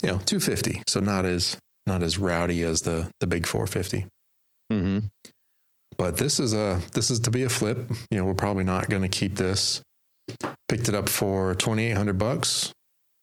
250 so not as not as rowdy as the the big 450 mm-hmm. but this is a this is to be a flip you know we're probably not going to keep this picked it up for 2800 bucks